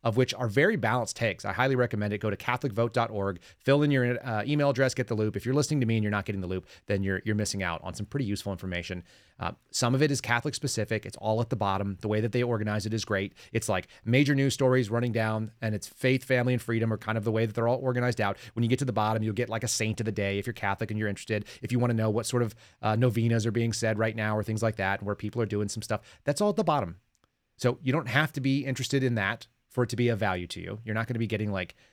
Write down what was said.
Of which are very balanced takes. I highly recommend it. Go to CatholicVote.org, fill in your uh, email address, get the loop. If you're listening to me and you're not getting the loop, then you're, you're missing out on some pretty useful information. Uh, some of it is Catholic specific. It's all at the bottom. The way that they organize it is great. It's like major news stories running down, and it's faith, family, and freedom are kind of the way that they're all organized out. When you get to the bottom, you'll get like a saint of the day if you're Catholic and you're interested. If you want to know what sort of uh, novenas are being said right now or things like that, where people are doing some stuff, that's all at the bottom. So you don't have to be interested in that for it to be a value to you. You're not going to be getting like